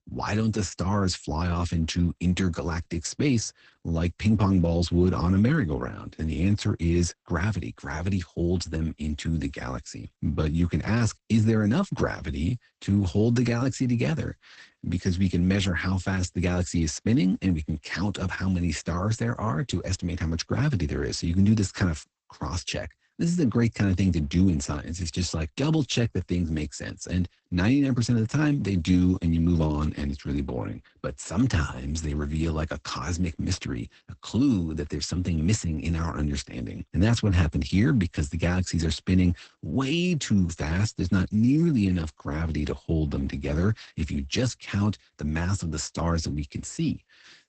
why don't the stars fly off into intergalactic space like ping pong balls would on a merry go round? And the answer is gravity. Gravity holds them into the galaxy. But you can ask, is there enough gravity to hold the galaxy together? Because we can measure how fast the galaxy is spinning and we can count up how many stars there are to estimate how much gravity there is. So you can do this kind of cross check. This is a great kind of thing to do in science. It's just like double check that things make sense. And 99% of the time, they do, and you move on, and it's really boring. But sometimes they reveal like a cosmic mystery, a clue that there's something missing in our understanding. And that's what happened here because the galaxies are spinning way too fast. There's not nearly enough gravity to hold them together if you just count the mass of the stars that we can see.